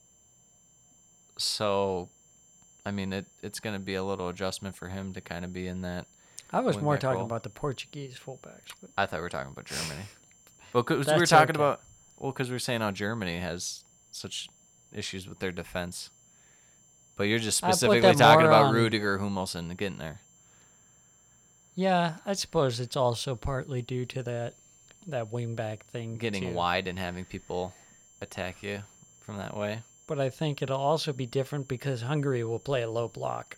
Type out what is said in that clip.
So, I mean, it it's going to be a little adjustment for him to kind of be in that. I was more talking goal. about the Portuguese fullbacks. But... I thought we were talking about Germany. well, cause we are talking okay. about, well, because we are saying how Germany has such issues with their defense. But you're just specifically talking about on... Rudiger Hummelsen getting there. Yeah, I suppose it's also partly due to that. That wingback thing, getting too. wide and having people attack you from that way. But I think it'll also be different because Hungary will play a low block.